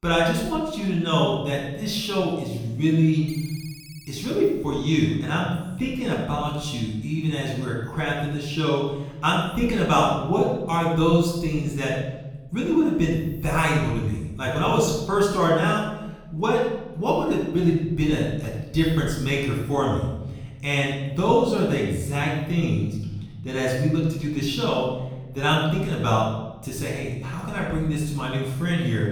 But I just want you to know that this show is really, it's really for you. And I'm thinking about you even as we're crafting the show. I'm thinking about what are those things that really would have been valuable to me. Like when I was first starting out, what what would have really been a, a difference maker for me? And those are the exact things that as we look to do this show that I'm thinking about to say, hey, how can I bring this to my new friend here?